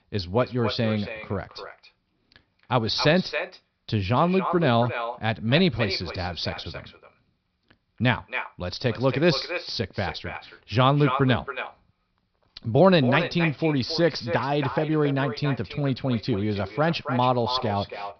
is what you're saying correct? I was sent to Jean Luc Brunel at many places to have sex with him. Now, let's take a look at this sick bastard, Jean Luc Brunel born in 1946 died february 19th of 2022 he was a french model scout